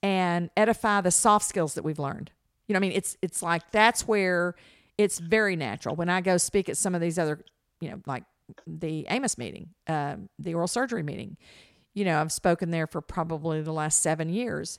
and edify the soft skills that we've learned. You know, what I mean, it's, it's like that's where it's very natural. When I go speak at some of these other, you know, like the Amos meeting, uh, the oral surgery meeting, you know, I've spoken there for probably the last seven years